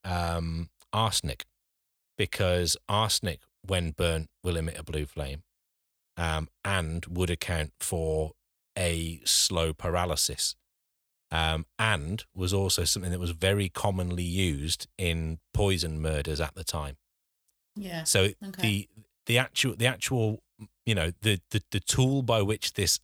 um, arsenic, because arsenic when burnt will emit a blue flame. Um, and would account for a slow paralysis um, and was also something that was very commonly used in poison murders at the time yeah so okay. the the actual the actual you know the, the the tool by which this